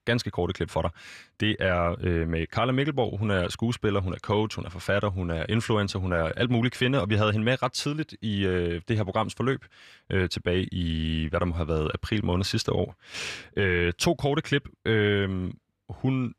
ganske korte klip for dig. Det er øh, med Carla Mikkelborg. Hun er skuespiller, hun er coach, hun er forfatter, hun er influencer, hun er alt muligt kvinde, og vi havde hende med ret tidligt i øh, det her programs forløb øh, tilbage i, hvad der må have været, april måned sidste år. Øh, to korte klip. Øh, hun,